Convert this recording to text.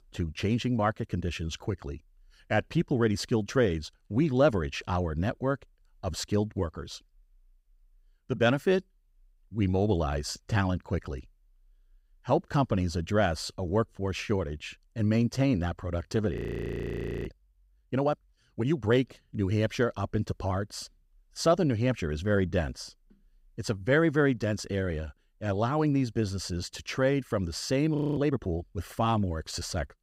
to changing market conditions quickly. At People Ready Skilled Trades, we leverage our network of skilled workers. The benefit? We mobilize talent quickly. Help companies address a workforce shortage and maintain that productivity. You know what? When you break New Hampshire up into parts, Southern New Hampshire is very dense. It's a very, very dense area, allowing these businesses to trade from the same labor pool with far more